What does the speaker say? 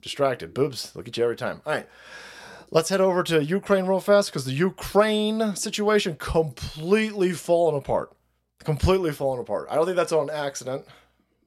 distracted boobs. Look at you every time. All right, let's head over to Ukraine real fast because the Ukraine situation completely fallen apart. Completely fallen apart. I don't think that's on accident.